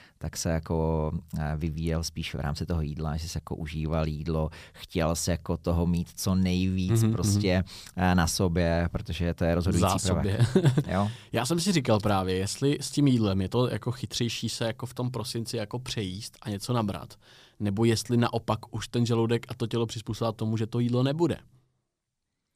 tak se jako vyvíjel spíš v rámci toho jídla, že se jako užíval jídlo, chtěl se jako toho mít co nejvíc, mm-hmm, prostě mm-hmm. na sobě, protože to je rozhodující prvek. Já jsem si říkal právě, jestli s tím jídlem, je to jako chytřejší se jako v tom prosinci jako přejíst a něco nabrat. Nebo jestli naopak už ten žaludek a to tělo přizpůsobila tomu, že to jídlo nebude?